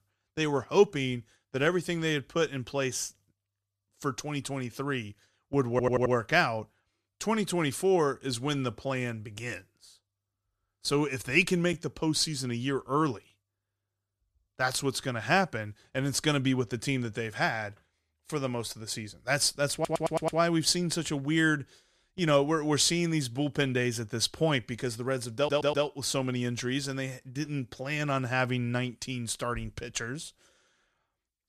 they were hoping that everything they had put in place for 2023 would work out Twenty twenty four is when the plan begins. So if they can make the postseason a year early, that's what's gonna happen. And it's gonna be with the team that they've had for the most of the season. That's that's why we've seen such a weird you know, we're we're seeing these bullpen days at this point because the Reds have dealt with so many injuries and they didn't plan on having nineteen starting pitchers.